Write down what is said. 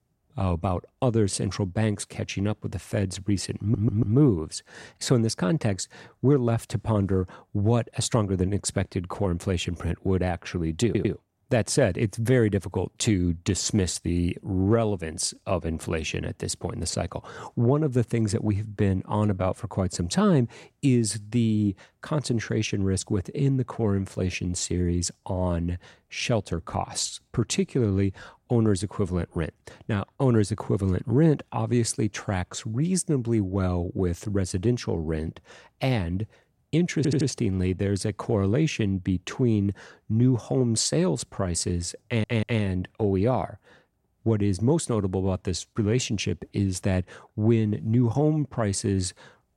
About other central banks catching up with the Fed's recent moves. So, in this context, we're left to ponder what a stronger than expected core inflation print would actually do. That said, it's very difficult to dismiss the relevance of inflation at this point in the cycle. One of the things that we've been on about for quite some time is the concentration risk within the core inflation series on shelter costs, particularly owner's equivalent rent. Now, owner's equivalent rent obviously tracks reasonably well with residential rent and Interestingly, there's a correlation between new home sales prices and OER. What is most notable about this relationship is that when new home prices